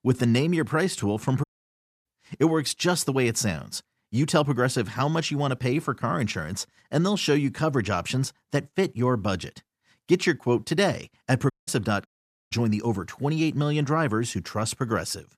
with the Name Your Price tool from Progressive. It works just the way it sounds. You tell Progressive how much you want to pay for car insurance, and they'll show you coverage options that fit your budget. Get your quote today at progressive.com join the over 28 million drivers who trust Progressive.